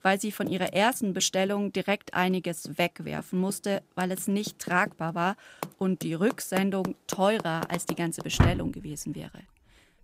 weil sie von ihrer ersten Bestellung direkt einiges wegwerfen musste, weil es nicht tragbar war und die Rücksendung teurer, als die ganze Bestellung gewesen wäre.